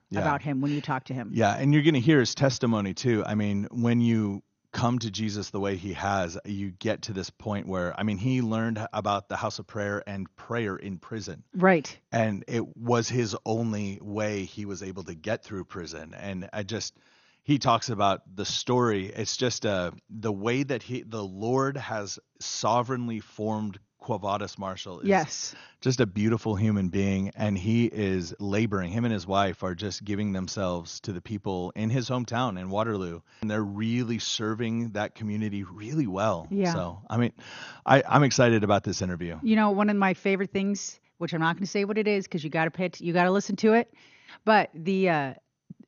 yeah. about him when you talk to him. Yeah, and you're gonna hear his testimony too. I mean, when you Come to Jesus the way he has, you get to this point where, I mean, he learned about the house of prayer and prayer in prison. Right. And it was his only way he was able to get through prison. And I just, he talks about the story. It's just uh, the way that he, the Lord has sovereignly formed. Quavadis Marshall is yes. just a beautiful human being. And he is laboring. Him and his wife are just giving themselves to the people in his hometown in Waterloo. And they're really serving that community really well. Yeah. So I mean, I, I'm excited about this interview. You know, one of my favorite things, which I'm not gonna say what it is, because you gotta pitch, you gotta listen to it, but the uh,